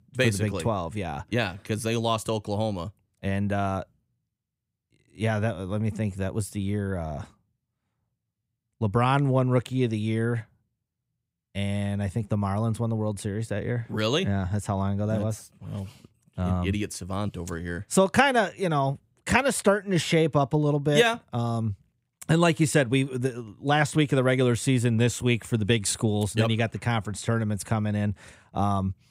for the big 12, yeah. Yeah, because they lost to Oklahoma. And, uh, yeah that let me think that was the year uh, lebron won rookie of the year and i think the marlins won the world series that year really yeah that's how long ago that that's, was well, um, idiot savant over here so kind of you know kind of starting to shape up a little bit yeah um, and like you said we the last week of the regular season this week for the big schools yep. then you got the conference tournaments coming in um,